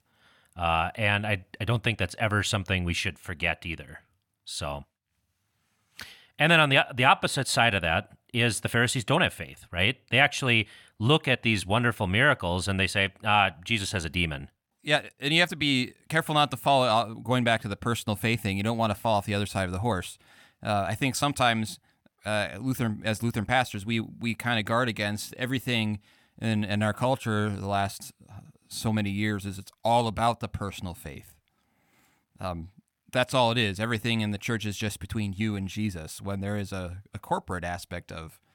Uh, and I, I don't think that's ever something we should forget either. So, and then on the the opposite side of that is the Pharisees don't have faith, right? They actually look at these wonderful miracles and they say ah, Jesus has a demon. Yeah, and you have to be careful not to fall. Going back to the personal faith thing, you don't want to fall off the other side of the horse. Uh, I think sometimes. Uh, Lutheran as Lutheran pastors we, we kind of guard against everything in, in our culture the last so many years is it's all about the personal faith. Um, that's all it is. Everything in the church is just between you and Jesus when there is a, a corporate aspect of